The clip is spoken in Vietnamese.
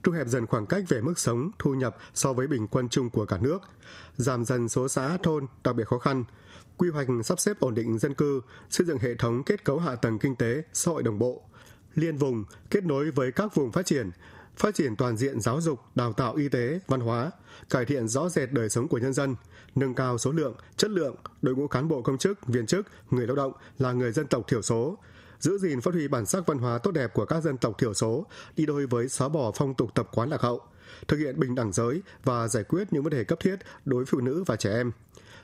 thu hẹp dần khoảng cách về mức sống thu nhập so với bình quân chung của cả nước giảm dần số xã thôn đặc biệt khó khăn quy hoạch sắp xếp ổn định dân cư xây dựng hệ thống kết cấu hạ tầng kinh tế xã hội đồng bộ liên vùng kết nối với các vùng phát triển phát triển toàn diện giáo dục đào tạo y tế văn hóa cải thiện rõ rệt đời sống của nhân dân nâng cao số lượng, chất lượng đội ngũ cán bộ công chức, viên chức, người lao động là người dân tộc thiểu số, giữ gìn phát huy bản sắc văn hóa tốt đẹp của các dân tộc thiểu số, đi đôi với xóa bỏ phong tục tập quán lạc hậu, thực hiện bình đẳng giới và giải quyết những vấn đề cấp thiết đối với phụ nữ và trẻ em.